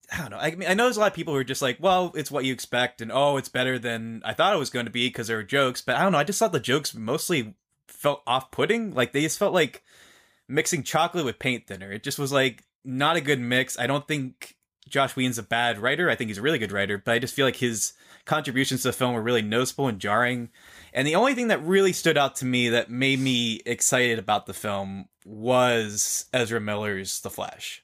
I don't know. I mean, I know there's a lot of people who are just like, well, it's what you expect. And oh, it's better than I thought it was going to be because there were jokes. But I don't know. I just thought the jokes mostly felt off putting. Like, they just felt like mixing chocolate with paint thinner. It just was like not a good mix. I don't think. Josh Wien's a bad writer. I think he's a really good writer but I just feel like his contributions to the film were really noticeable and jarring And the only thing that really stood out to me that made me excited about the film was Ezra Miller's The Flash